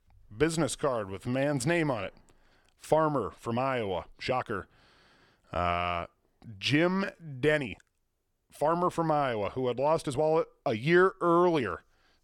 business card with the man's name on it farmer from iowa shocker uh, jim denny farmer from iowa who had lost his wallet a year earlier